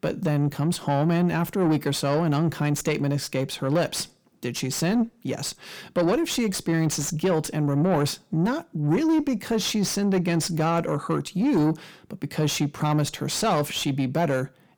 but then comes home, and after a week or so, an unkind statement escapes her lips. Did she sin? Yes. But what if she experiences guilt and remorse, not really because she sinned against God or hurt you, but because she promised herself she'd be better